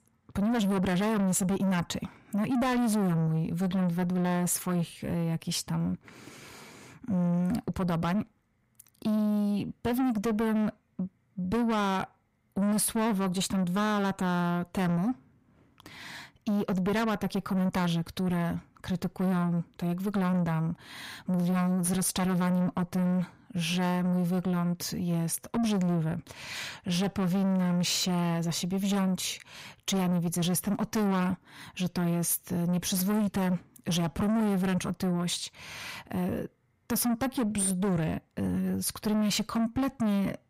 ponieważ wyobrażają mnie sobie inaczej. No, idealizują mój wygląd wedle swoich, jakichś tam upodobań. I pewnie gdybym była umysłowo gdzieś tam dwa lata temu i odbierała takie komentarze, które krytykują to, jak wyglądam, mówią z rozczarowaniem o tym. Że mój wygląd jest obrzydliwy, że powinnam się za siebie wziąć. Czy ja nie widzę, że jestem otyła, że to jest nieprzyzwoite, że ja promuję wręcz otyłość. To są takie bzdury. Z którymi ja się kompletnie